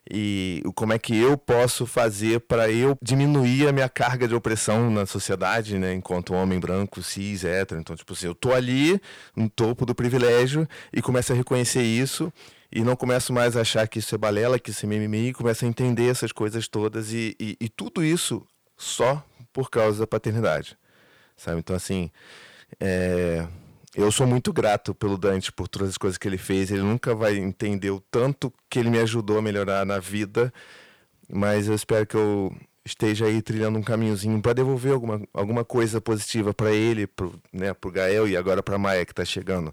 e como é que eu posso fazer para eu diminuir a minha carga de opressão na sociedade, né? Enquanto homem branco, cis, etc Então, tipo assim, eu estou ali no topo do privilégio e começo a reconhecer isso e não começo mais a achar que isso é balela que isso é mimimi, e começa a entender essas coisas todas e, e, e tudo isso só por causa da paternidade sabe então assim é... eu sou muito grato pelo dante por todas as coisas que ele fez ele nunca vai entender o tanto que ele me ajudou a melhorar na vida mas eu espero que eu esteja aí trilhando um caminhozinho para devolver alguma alguma coisa positiva para ele para o né, Gael e agora para Maia que está chegando